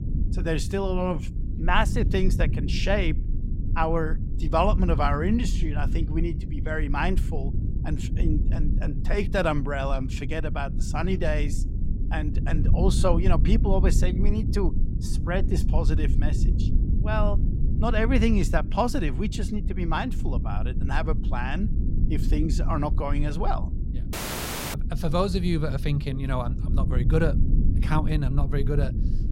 So there's still a lot of Massive things that can shape our development of our industry, and I think we need to be very mindful and, and and and take that umbrella and forget about the sunny days, and and also you know people always say we need to spread this positive message. Well, not everything is that positive. We just need to be mindful about it and have a plan if things are not going as well. Yeah, for those of you that are thinking, you know, I'm I'm not very good at accounting. I'm not very good at